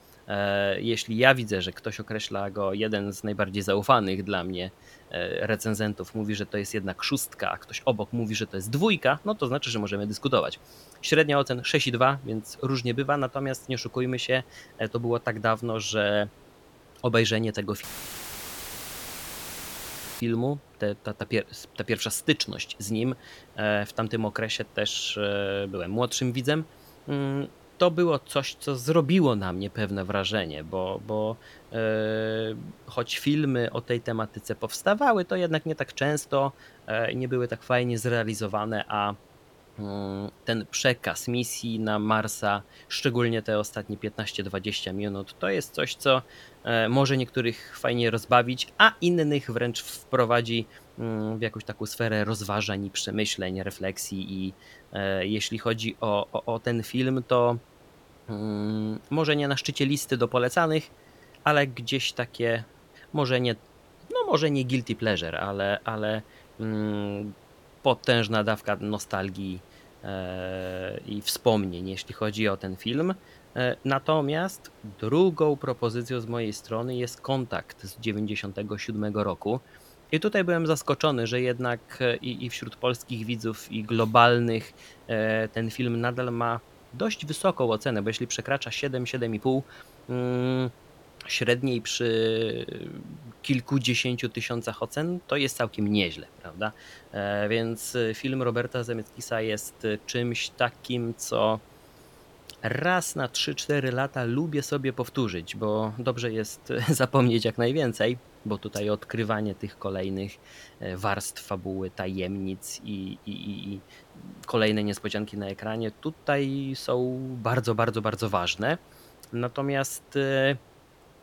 jeśli ja widzę, że ktoś określa go, jeden z najbardziej zaufanych dla mnie recenzentów mówi, że to jest jednak szóstka, a ktoś obok mówi, że to jest dwójka no to znaczy, że możemy dyskutować średnia ocen 6,2, więc różnie bywa natomiast nie oszukujmy się, to było tak dawno, że obejrzenie tego filmu ta, ta, ta, ta pierwsza styczność z nim, w tamtym okresie też byłem młodszym widzem to było coś, co zrobiło na mnie pewne wrażenie, bo, bo y, choć filmy o tej tematyce powstawały, to jednak nie tak często y, nie były tak fajnie zrealizowane, a y, ten przekaz misji na Marsa, szczególnie te ostatnie 15-20 minut, to jest coś, co y, może niektórych fajnie rozbawić, a innych wręcz wprowadzi y, y, w jakąś taką sferę rozważań i przemyśleń, refleksji, i y, y, jeśli chodzi o, o, o ten film, to może nie na szczycie listy do polecanych, ale gdzieś takie, może nie, no może nie Guilty Pleasure, ale, ale um, potężna dawka nostalgii e, i wspomnień, jeśli chodzi o ten film. E, natomiast drugą propozycją z mojej strony jest Kontakt z 97 roku. I tutaj byłem zaskoczony, że jednak i, i wśród polskich widzów i globalnych e, ten film nadal ma. Dość wysoką ocenę, bo jeśli przekracza 7, 7,5 mm, średniej przy kilkudziesięciu tysiącach ocen, to jest całkiem nieźle, prawda? Więc film Roberta Zemietkisa jest czymś takim, co raz na 3-4 lata lubię sobie powtórzyć, bo dobrze jest zapomnieć jak najwięcej. Bo tutaj odkrywanie tych kolejnych warstw fabuły, tajemnic i, i, i kolejne niespodzianki na ekranie, tutaj są bardzo, bardzo, bardzo ważne. Natomiast